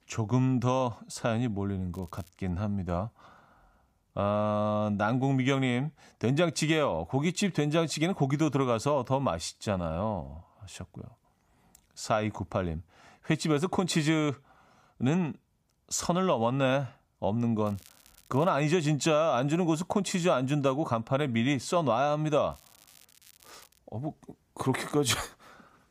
조금 더 사연이 몰리는 것 같긴 합니다. 난궁미경님 아, 된장찌개요. 고깃집 된장찌개는 고기도 들어가서 더 맛있잖아요. 하셨고요. 4298님. 횟집에서 콘치즈는 선을 넘었네. 없는 건. 그건 아니죠. 진짜. 안 주는 곳은 콘치즈 안 준다고 간판에 미리 써놔야 합니다. 어머 뭐, 그렇게까지?